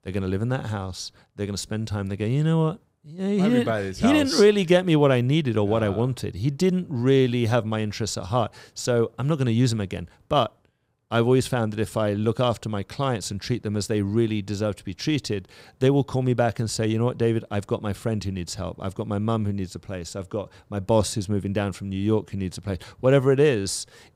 they're going to live in that house they're going to spend time they go you know what yeah, he, didn't, he didn't really get me what I needed or no. what I wanted. He didn't really have my interests at heart. So I'm not going to use him again. But I've always found that if I look after my clients and treat them as they really deserve to be treated, they will call me back and say, you know what, David, I've got my friend who needs help. I've got my mum who needs a place. I've got my boss who's moving down from New York who needs a place. Whatever it is,